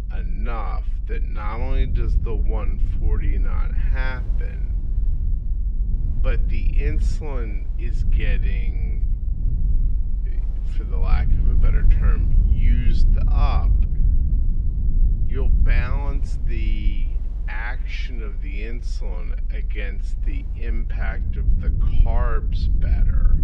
enough that not only does the 140 not happen but the insulin is getting for the lack of a better term, used up, you'll balance the action of the insulin against the impact of the carbs better,